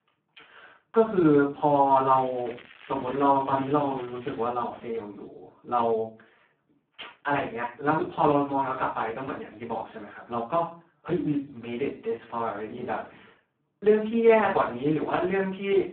รับก็คือพอเราสมมุติเราตอนนี้เรารู้สึกว่าเรา f a ล l อยู่เราอะไรเงี้ยแล้วพอเรามองย้อนกลับไปก็เหมือนอย่างที่บอกใช่ไหมครับเรากเฮ้ย we've made it this far already แบบเรื่องที่แย่กว่านี้หรือว่าเรื่องที